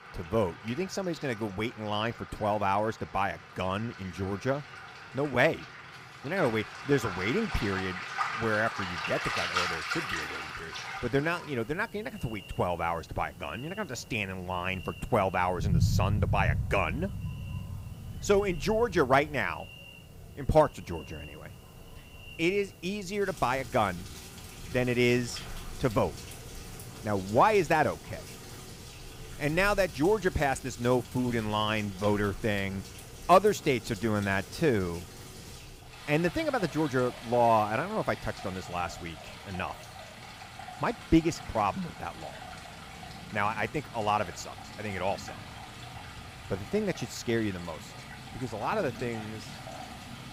to vote you think somebody's gonna go wait in line for 12 hours to buy a gun in Georgia no way you're not gonna wait there's a waiting period where after you get the gun or there should be a waiting period but they're not you know they're not, you're not gonna have to wait 12 hours to buy a gun you're not gonna have to stand in line for 12 hours in the sun to buy a gun so in Georgia right now in parts of Georgia anyway it is easier to buy a gun than it is to vote. Now, why is that okay? And now that Georgia passed this no food in line voter thing, other states are doing that too. And the thing about the Georgia law, and I don't know if I touched on this last week enough, my biggest problem with that law, now I think a lot of it sucks. I think it all sucks. But the thing that should scare you the most, because a lot of the things